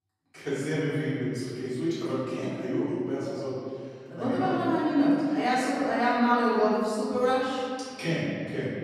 כזה מבין במשחקי סוויץ', אבל כן היו הרבה הכרזות. בוא נדבר על המעניינות, היה מריו גולף סופר ראש? כן, כן,